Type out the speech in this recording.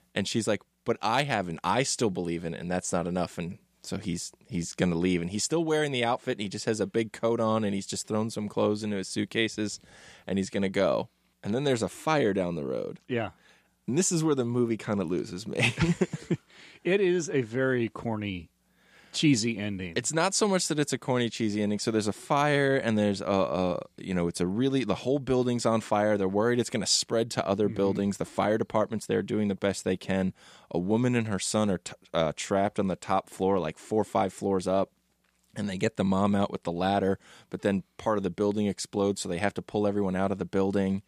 and she's like but i have and i still believe in it and that's not enough and so he's he's gonna leave and he's still wearing the outfit and he just has a big coat on and he's just thrown some clothes into his suitcases and he's gonna go and then there's a fire down the road. yeah, and this is where the movie kind of loses me. it is a very corny, cheesy ending. It's not so much that it's a corny, cheesy ending. So there's a fire and there's a, a you know it's a really the whole building's on fire. They're worried it's going to spread to other mm-hmm. buildings. The fire department's there doing the best they can. A woman and her son are t- uh, trapped on the top floor, like four or five floors up, and they get the mom out with the ladder, but then part of the building explodes, so they have to pull everyone out of the building.